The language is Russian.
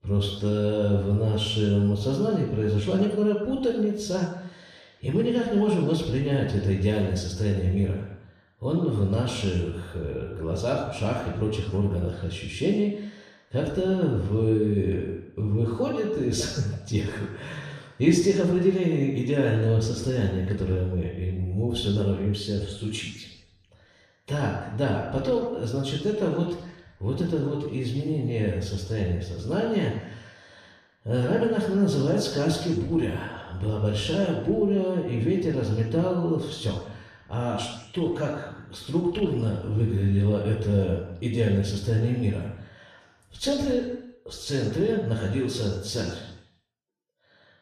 просто в нашем сознании произошла некоторая путаница, и мы никак не можем воспринять это идеальное состояние мира. Он в наших глазах, ушах и прочих органах ощущений как-то выходит из тех, из тех определений идеального состояния, которое мы ему все норовимся всучить. Так, да, потом, значит, это вот, вот это вот изменение состояния сознания. Рабин Ахмад называет сказки «Буря». Была большая буря, и ветер разметал все. А что, как структурно выглядело это идеальное состояние мира? В центре, в центре находился царь.